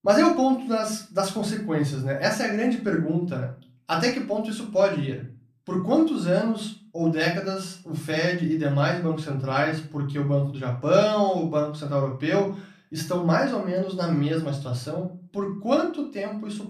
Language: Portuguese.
mas é o ponto das, das consequências, né? Essa é a grande pergunta. Até que ponto isso pode ir? Por quantos anos ou décadas o Fed e demais bancos centrais, porque o Banco do Japão, o Banco Central Europeu, estão mais ou menos na mesma situação? Por quanto tempo isso